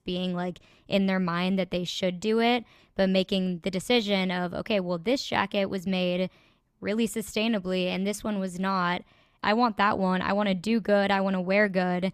being like in their mind that they should do it, but making the decision of, okay, well, this jacket was made really sustainably and this one was not. I want that one. I want to do good. I want to wear good,